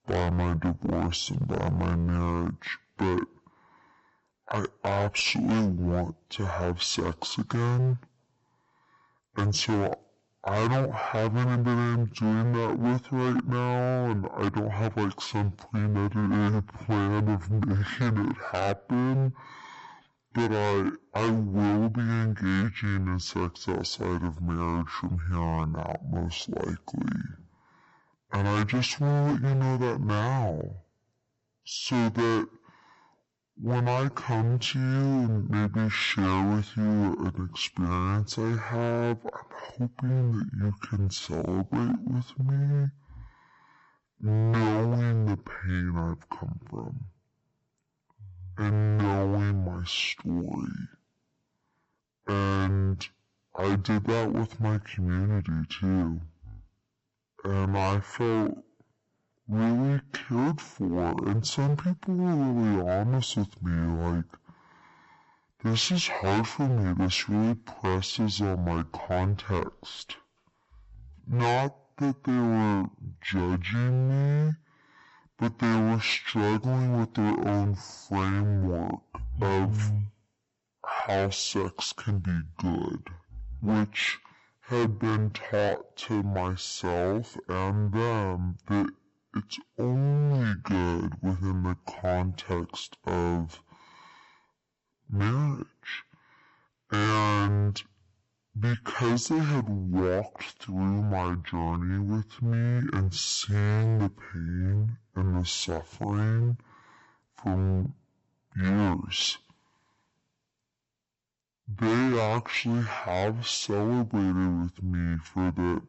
by my divorce and by my marriage, but I absolutely want to have sex again. And so, I don't have anybody I'm doing that with right now and I don't have like some premeditated plan of making it happen but I I will be engaging in sex outside of marriage from here on out most likely and I just want to let you know that now so that when I come to you and maybe share with you an experience I have I'm hoping that you can celebrate with me mm-hmm. knowing the pain I've come from mm-hmm. and knowing my story and I did that with my community too mm-hmm. and I felt Really cared for. And some people were really honest with me like, this is hard for me. This really presses on my context. Mm-hmm. Not that they were judging me, but they were struggling with their own framework mm-hmm. of how sex can be good, mm-hmm. which had been taught to myself and them that it's only good within the context of marriage. And because they had walked through my journey with me and seen the pain and the suffering for years. They actually have celebrated with me for the